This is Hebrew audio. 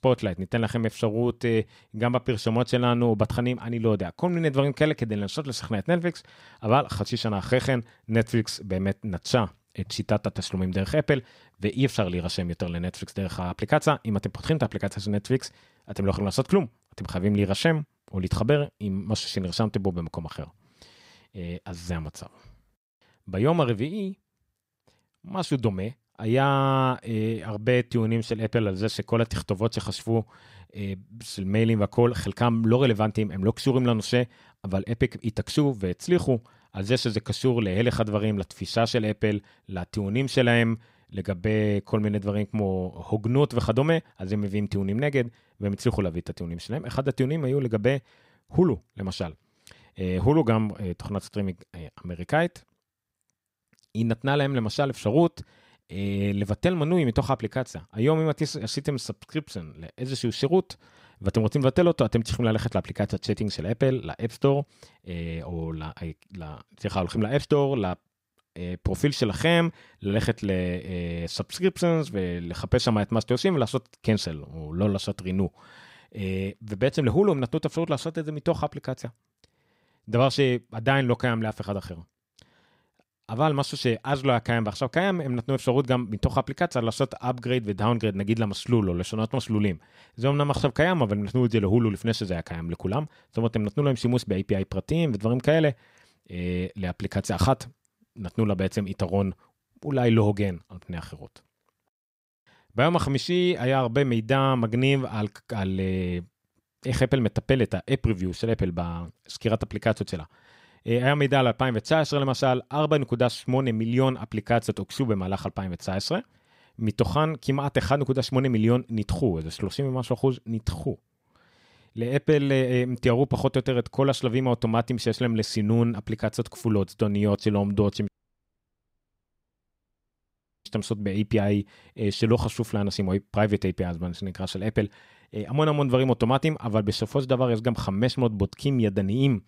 ניתן לכם אפשרות גם בפרשמות שלנו בתכנים אני לא יודע כל מיני דברים כאלה כדי לנסות לשכנע את נטפליקס אבל חצי שנה אחרי כן נטפליקס באמת נטשה. את שיטת התשלומים דרך אפל ואי אפשר להירשם יותר לנטפליקס דרך האפליקציה אם אתם פותחים את האפליקציה של נטפליקס אתם לא יכולים לעשות כלום אתם חייבים להירשם או להתחבר עם משהו שנרשמתם בו במקום אחר. אז זה המצב. ביום הרביעי משהו דומה היה הרבה טיעונים של אפל על זה שכל התכתובות שחשבו של מיילים והכל חלקם לא רלוונטיים הם לא קשורים לנושא אבל אפק התעקשו והצליחו. על זה שזה קשור להלך הדברים, לתפישה של אפל, לטיעונים שלהם, לגבי כל מיני דברים כמו הוגנות וכדומה, אז הם מביאים טיעונים נגד, והם הצליחו להביא את הטיעונים שלהם. אחד הטיעונים היו לגבי הולו, למשל. הולו, גם תוכנת סטרימינג אמריקאית, היא נתנה להם למשל אפשרות... לבטל מנוי מתוך האפליקציה היום אם אתם עשיתם סאבסקריפסון לאיזשהו שירות ואתם רוצים לבטל אותו אתם צריכים ללכת לאפליקציה צ'טינג של אפל לאפסטור או ל... צריכים ללכת ל-אפסטור לפרופיל שלכם ללכת לסאבסקריפסון ולחפש שם את מה שאתם עושים, ולעשות קנסל או לא לעשות רינו ובעצם להולו הם נתנו את האפשרות לעשות את זה מתוך האפליקציה, דבר שעדיין לא קיים לאף אחד אחר. אבל משהו שאז לא היה קיים ועכשיו קיים הם נתנו אפשרות גם מתוך האפליקציה לעשות upgrade וdowngrade נגיד למסלול או לשונות מסלולים זה אמנם עכשיו קיים אבל הם נתנו את זה להולו לפני שזה היה קיים לכולם זאת אומרת הם נתנו להם שימוש api פרטיים ודברים כאלה אה, לאפליקציה אחת נתנו לה בעצם יתרון אולי לא הוגן על פני אחרות. ביום החמישי היה הרבה מידע מגניב על, על אה, איך אפל מטפל מטפלת האפ ריוויו של אפל בסקירת אפליקציות שלה. היה מידע על 2019 למשל, 4.8 מיליון אפליקציות הוגשו במהלך 2019, מתוכן כמעט 1.8 מיליון נדחו, איזה 30 ומשהו אחוז נדחו. לאפל הם תיארו פחות או יותר את כל השלבים האוטומטיים שיש להם לסינון אפליקציות כפולות, זדוניות, שלא עומדות, שמשתמשות ב-API שלא חשוב לאנשים, או פרייבט API, שנקרא של אפל, המון המון דברים אוטומטיים, אבל בסופו של דבר יש גם 500 בודקים ידניים